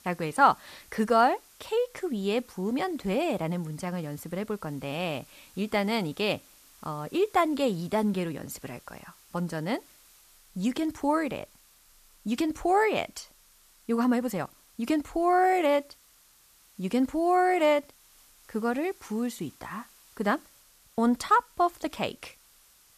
라고 해서, 그걸 케이크 위에 부으면 돼. 라는 문장을 연습을 해볼 건데, 일단은 이게 1단계, 2단계로 연습을 할 거예요. 먼저는, You can pour it. You can pour it. 이거 한번 해보세요. You can pour it. You can pour it. 그거를 부을 수 있다. 그 다음, on top of the cake.